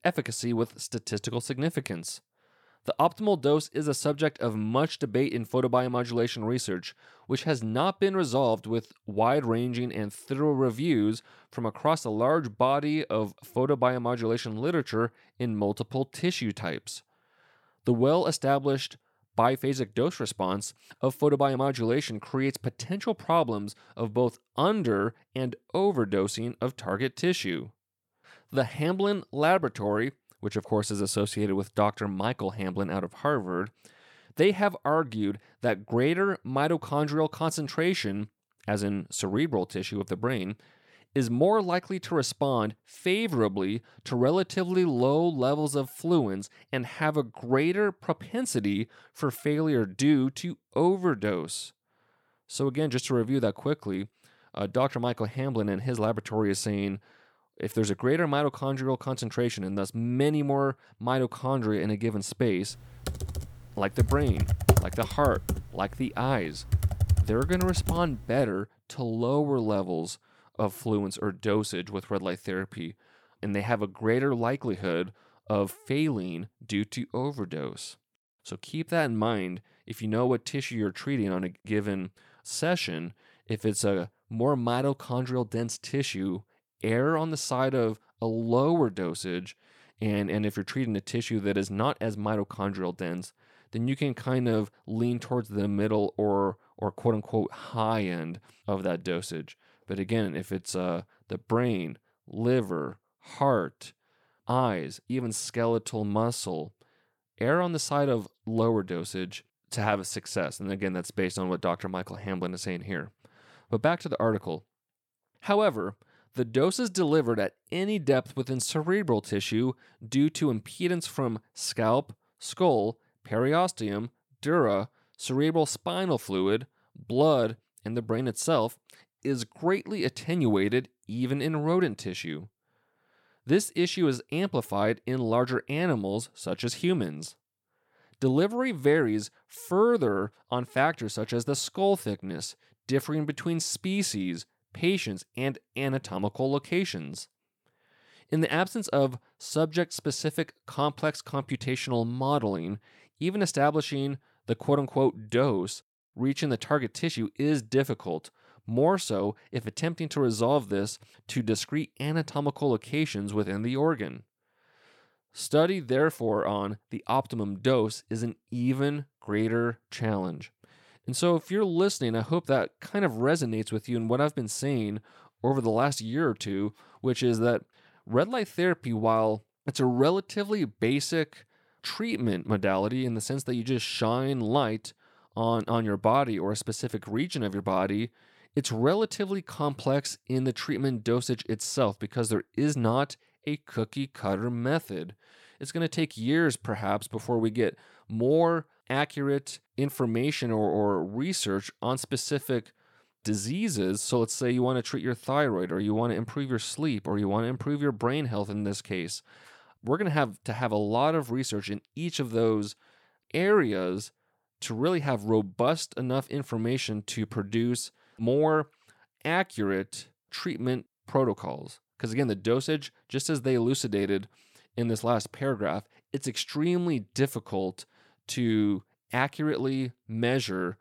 efficacy with statistical significance. The optimal dose is a subject of much debate in photobiomodulation research, which has not been resolved with wide ranging and thorough reviews from across a large body of photobiomodulation literature in multiple tissue types. The well established Biphasic dose response of photobiomodulation creates potential problems of both under and overdosing of target tissue. The Hamblin Laboratory, which of course is associated with Dr. Michael Hamblin out of Harvard, they have argued that greater mitochondrial concentration, as in cerebral tissue of the brain, is more likely to respond favorably to relatively low levels of fluence and have a greater propensity for failure due to overdose. So again, just to review that quickly, uh, Dr. Michael Hamblin and his laboratory is saying if there's a greater mitochondrial concentration and thus many more mitochondria in a given space, like the brain, like the heart, like the eyes, they're going to respond better to lower levels of fluence or dosage with red light therapy and they have a greater likelihood of failing due to overdose. So keep that in mind if you know what tissue you're treating on a given session, if it's a more mitochondrial dense tissue, err on the side of a lower dosage, and, and if you're treating a tissue that is not as mitochondrial dense, then you can kind of lean towards the middle or or quote unquote high end of that dosage. But again, if it's uh, the brain, liver, heart, eyes, even skeletal muscle, err on the side of lower dosage to have a success. And again, that's based on what Dr. Michael Hamblin is saying here. But back to the article. However, the doses delivered at any depth within cerebral tissue due to impedance from scalp, skull, periosteum, dura, cerebral spinal fluid, blood, and the brain itself. Is greatly attenuated even in rodent tissue. This issue is amplified in larger animals such as humans. Delivery varies further on factors such as the skull thickness, differing between species, patients, and anatomical locations. In the absence of subject specific complex computational modeling, even establishing the quote unquote dose reaching the target tissue is difficult more so if attempting to resolve this to discrete anatomical locations within the organ. Study, therefore, on the optimum dose is an even greater challenge. And so if you're listening, I hope that kind of resonates with you and what I've been saying over the last year or two, which is that red light therapy, while it's a relatively basic treatment modality in the sense that you just shine light on on your body or a specific region of your body, it's relatively complex in the treatment dosage itself because there is not a cookie cutter method. It's going to take years, perhaps, before we get more accurate information or, or research on specific diseases. So, let's say you want to treat your thyroid, or you want to improve your sleep, or you want to improve your brain health in this case. We're going to have to have a lot of research in each of those areas to really have robust enough information to produce more accurate treatment protocols because again the dosage just as they elucidated in this last paragraph it's extremely difficult to accurately measure